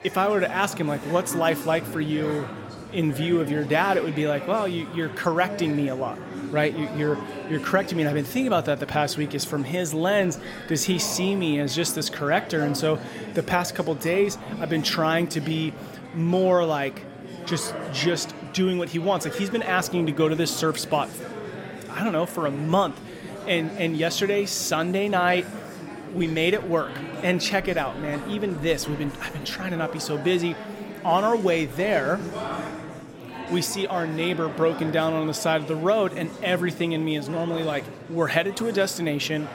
if i were to ask him like what's life like for you in view of your dad it would be like well you, you're correcting me a lot right you, you're, you're correcting me and i've been thinking about that the past week is from his lens does he see me as just this corrector and so the past couple of days i've been trying to be more like just just doing what he wants. Like he's been asking to go to this surf spot I don't know for a month. And and yesterday, Sunday night, we made it work. And check it out, man. Even this, we've been I've been trying to not be so busy on our way there, we see our neighbor broken down on the side of the road and everything in me is normally like, we're headed to a destination.